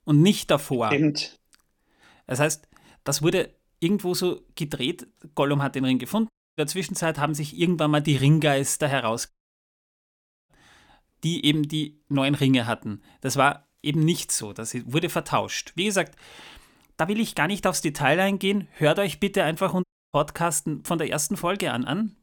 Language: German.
und nicht davor. Stimmt. Das heißt, das wurde irgendwo so gedreht, Gollum hat den Ring gefunden in der Zwischenzeit haben sich irgendwann mal die Ringgeister herauskristallisiert, die eben die neuen Ringe hatten. Das war eben nicht so, das wurde vertauscht. Wie gesagt... Will ich gar nicht aufs Detail eingehen? Hört euch bitte einfach unseren Podcast von der ersten Folge an. an.